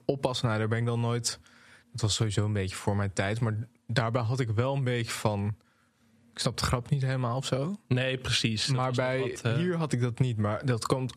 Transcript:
oppassen, Nou, Daar ben ik dan nooit. Het was sowieso een beetje voor mijn tijd. Maar daarbij had ik wel een beetje van. Ik snap de grap niet helemaal of zo? Nee, precies. Maar bij, wat, uh... hier had ik dat niet. Maar dat komt